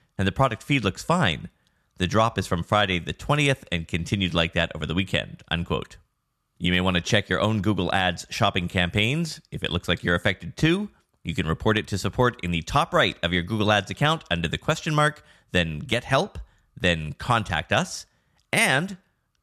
and the product feed looks fine. The drop is from Friday the 20th and continued like that over the weekend. Unquote. You may want to check your own Google Ads shopping campaigns. If it looks like you're affected too, you can report it to support in the top right of your Google Ads account under the question mark, then get help, then contact us. And